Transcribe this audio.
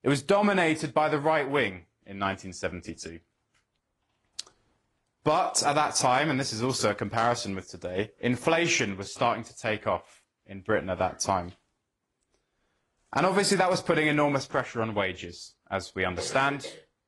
it was dominated by the right wing in 1972. but at that time, and this is also a comparison with today, inflation was starting to take off. In Britain at that time. And obviously, that was putting enormous pressure on wages. As we understand,